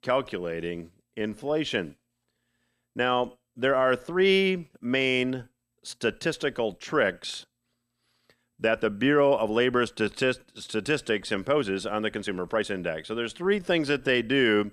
calculating inflation. Now, there are three main statistical tricks that the bureau of labor statistics imposes on the consumer price index so there's three things that they do